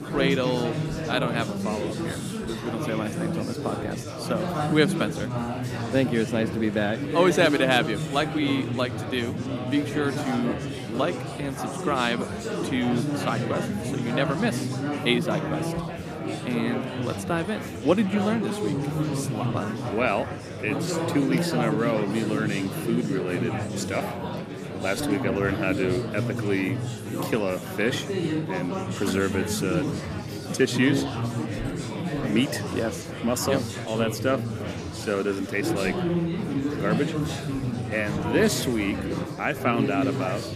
Cradle. I don't have a follow up here because we don't say last names on this podcast. So we have Spencer. Thank you. It's nice to be back. Always yeah. happy to have you. Like we like to do, be sure to like and subscribe to Side Quest so you never miss a Side Quest. And let's dive in. What did you learn this week? Slava? Well, it's two weeks in a row of me learning food related stuff. Last week, I learned how to ethically kill a fish and preserve its uh, tissues. Meat, yes, muscle, yep. all that stuff. so it doesn't taste like garbage. And this week, I found out about